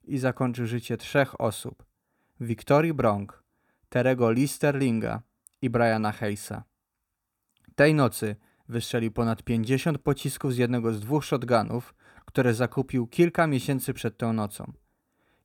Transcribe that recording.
I zakończył życie trzech osób: Wiktorii Bronk, Terego Listerlinga i Briana Heysa. Tej nocy wystrzelił ponad pięćdziesiąt pocisków z jednego z dwóch shotgunów, które zakupił kilka miesięcy przed tą nocą.